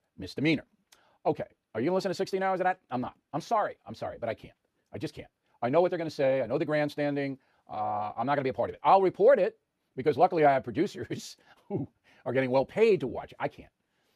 misdemeanor. Okay, are you going to listen to 16 hours of that? I'm not. I'm sorry. I'm sorry, but I can't. I just can't. I know what they're going to say. I know the grandstanding. Uh, I'm not going to be a part of it. I'll report it because luckily I have producers who are getting well paid to watch. It. I can't.